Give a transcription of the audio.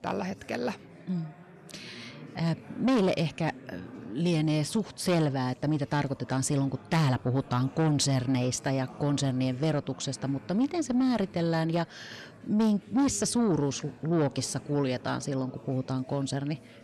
tällä hetkellä. Mm. Meille ehkä lienee suht selvää, että mitä tarkoitetaan silloin, kun täällä puhutaan konserneista ja konsernien verotuksesta, mutta miten se määritellään ja missä suuruusluokissa kuljetaan silloin, kun puhutaan